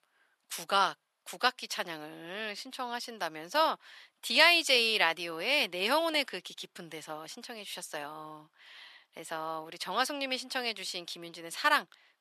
국악, 국악기 찬양을 신청하신다면서 DJJ 라디오에 내형운의 그기 깊은 데서 신청해주셨어요. 그래서 우리 정화숙님이 신청해주신 김윤진의 사랑,